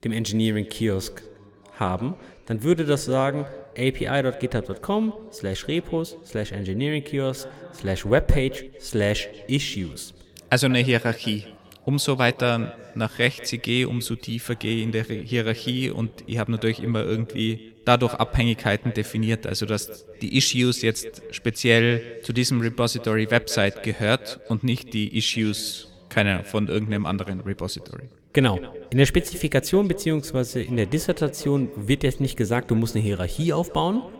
dem Engineering Kiosk haben, dann würde das sagen API.github.com, slash repos, slash engineering kiosk, slash webpage, slash issues. Also eine Hierarchie. Umso weiter nach rechts sie gehe, umso tiefer gehe ich in der Hierarchie und ich habe natürlich immer irgendwie. Dadurch Abhängigkeiten definiert, also dass die Issues jetzt speziell zu diesem Repository-Website gehört und nicht die Issues keine, von irgendeinem anderen Repository. Genau. In der Spezifikation bzw. in der Dissertation wird jetzt nicht gesagt, du musst eine Hierarchie aufbauen.